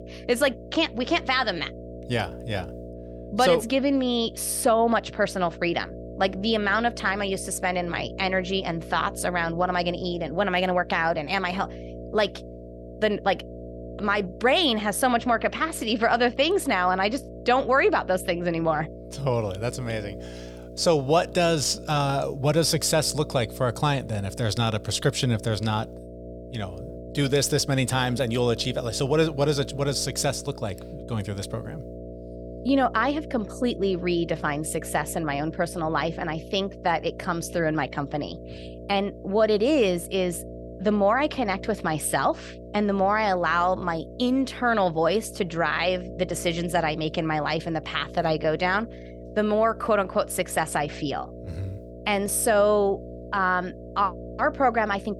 It's like can't we can't fathom that. Yeah. Yeah. But so, it's given me so much personal freedom. Like the amount of time I used to spend in my energy and thoughts around what am I going to eat and when am I going to work out and am I healthy? Like the like my brain has so much more capacity for other things now. And I just don't worry about those things anymore. Totally. That's amazing. So what does uh what does success look like for a client then if there's not a prescription, if there's not you know, do this this many times and you'll achieve it. So what is what is it, what does success look like going through this program? You know, I have completely redefined success in my own personal life. And I think that it comes through in my company. Mm-hmm. And what it is, is the more I connect with myself and the more I allow my internal voice to drive the decisions that I make in my life and the path that I go down, the more quote unquote success I feel. Mm-hmm. And so um our program, I think,